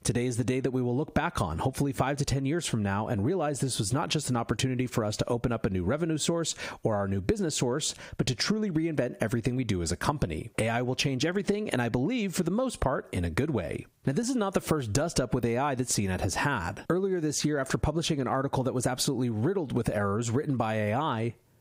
Today is the day that we will look back on, hopefully five to 10 years from now, and realize this was not just an opportunity for us to open up a new revenue source or our new business source, but to truly reinvent everything we do as a company. AI will change everything, and I believe, for the most part, in a good way. Now, this is not the first dust up with AI that CNET has had. Earlier this year, after publishing an article that was absolutely riddled with errors written by AI,